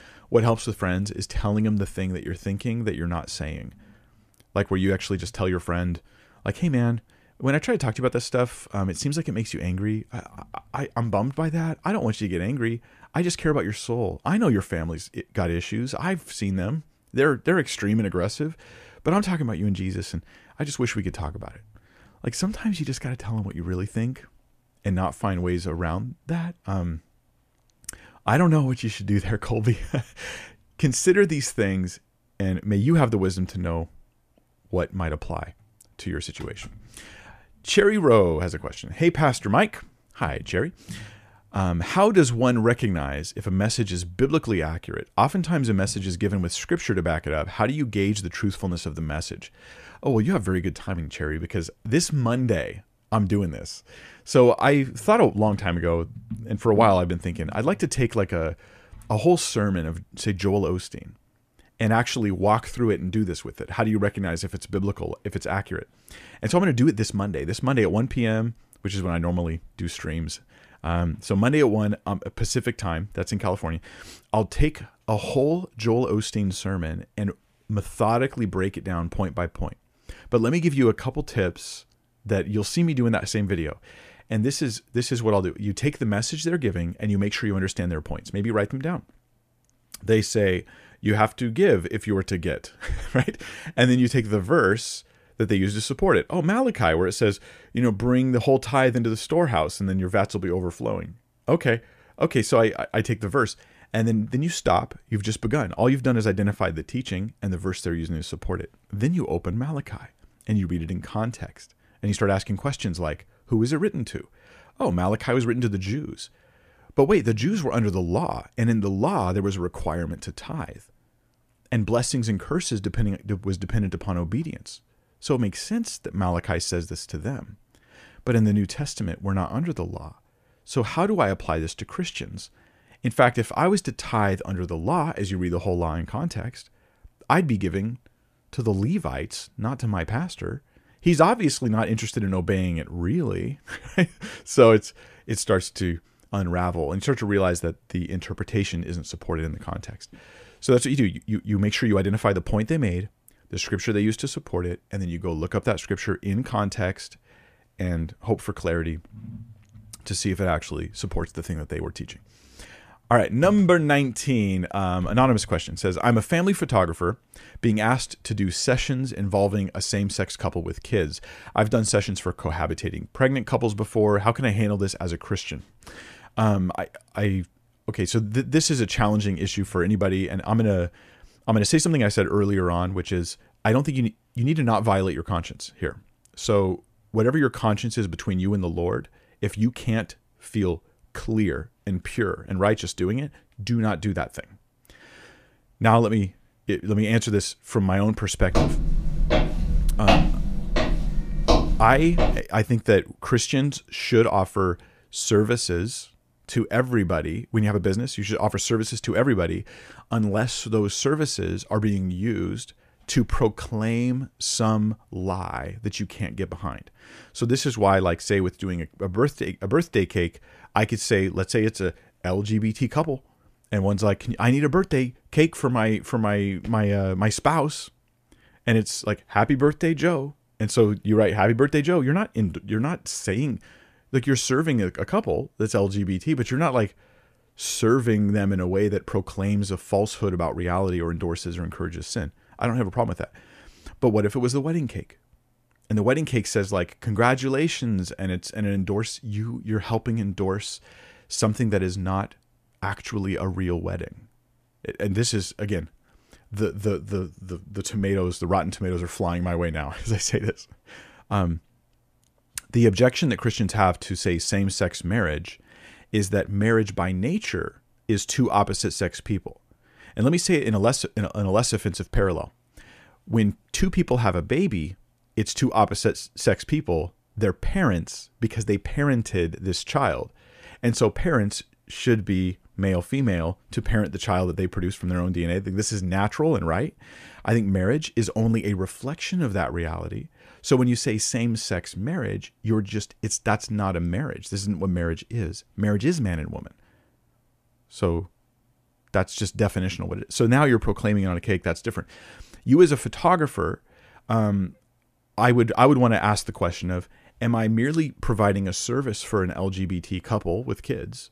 what helps with friends is telling them the thing that you're thinking that you're not saying, like where you actually just tell your friend, like, hey, man, when I try to talk to you about this stuff, um, it seems like it makes you angry. I, I, I'm bummed by that. I don't want you to get angry i just care about your soul i know your family's got issues i've seen them they're, they're extreme and aggressive but i'm talking about you and jesus and i just wish we could talk about it like sometimes you just gotta tell them what you really think and not find ways around that um i don't know what you should do there colby consider these things and may you have the wisdom to know what might apply to your situation cherry rowe has a question hey pastor mike hi cherry um, how does one recognize if a message is biblically accurate oftentimes a message is given with scripture to back it up how do you gauge the truthfulness of the message oh well you have very good timing cherry because this monday i'm doing this so i thought a long time ago and for a while i've been thinking i'd like to take like a, a whole sermon of say joel osteen and actually walk through it and do this with it how do you recognize if it's biblical if it's accurate and so i'm going to do it this monday this monday at 1 p.m which is when i normally do streams So Monday at one um, Pacific time, that's in California, I'll take a whole Joel Osteen sermon and methodically break it down point by point. But let me give you a couple tips that you'll see me doing that same video. And this is this is what I'll do: you take the message they're giving and you make sure you understand their points. Maybe write them down. They say you have to give if you were to get, right? And then you take the verse that they use to support it. Oh, Malachi, where it says, you know, bring the whole tithe into the storehouse and then your vats will be overflowing. Okay. Okay. So I, I, I take the verse and then, then you stop. You've just begun. All you've done is identified the teaching and the verse they're using to support it. Then you open Malachi and you read it in context and you start asking questions like, who is it written to? Oh, Malachi was written to the Jews. But wait, the Jews were under the law and in the law, there was a requirement to tithe and blessings and curses depending, was dependent upon obedience. So it makes sense that Malachi says this to them. But in the New Testament, we're not under the law. So how do I apply this to Christians? In fact, if I was to tithe under the law, as you read the whole law in context, I'd be giving to the Levites, not to my pastor. He's obviously not interested in obeying it really. so it's it starts to unravel and you start to realize that the interpretation isn't supported in the context. So that's what you do. You, you make sure you identify the point they made. The scripture they used to support it, and then you go look up that scripture in context, and hope for clarity to see if it actually supports the thing that they were teaching. All right, number nineteen um, anonymous question it says, "I'm a family photographer, being asked to do sessions involving a same-sex couple with kids. I've done sessions for cohabitating pregnant couples before. How can I handle this as a Christian?" Um, I, I, okay. So th- this is a challenging issue for anybody, and I'm gonna. I'm going to say something I said earlier on, which is I don't think you need, you need to not violate your conscience here. So whatever your conscience is between you and the Lord, if you can't feel clear and pure and righteous doing it, do not do that thing. Now let me let me answer this from my own perspective. Um, I I think that Christians should offer services to everybody. When you have a business, you should offer services to everybody unless those services are being used to proclaim some lie that you can't get behind so this is why like say with doing a, a birthday a birthday cake I could say let's say it's a LGBT couple and one's like Can you, I need a birthday cake for my for my my uh my spouse and it's like happy birthday Joe and so you write happy birthday Joe you're not in you're not saying like you're serving a, a couple that's LGBT but you're not like serving them in a way that proclaims a falsehood about reality or endorses or encourages sin. I don't have a problem with that. But what if it was the wedding cake? And the wedding cake says like, congratulations, and it's and it endorses you, you're helping endorse something that is not actually a real wedding. It, and this is, again, the the the the the tomatoes, the rotten tomatoes are flying my way now as I say this. Um the objection that Christians have to say same sex marriage is that marriage by nature is two opposite sex people. And let me say it in a less in a, in a less offensive parallel. When two people have a baby, it's two opposite sex people, their parents because they parented this child. And so parents should be male female to parent the child that they produce from their own DNA. I think this is natural and right. I think marriage is only a reflection of that reality. So when you say same-sex marriage, you're just—it's that's not a marriage. This isn't what marriage is. Marriage is man and woman. So that's just definitional. What it, so now you're proclaiming it on a cake that's different. You as a photographer, um, I would I would want to ask the question of: Am I merely providing a service for an LGBT couple with kids